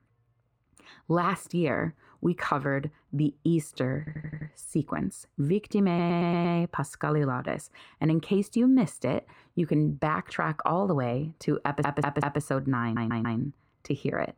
Last year, we covered the Easter sequence, Victime Paschali Laudes, and in case you missed it, you can backtrack all the way to episode nine to hear it.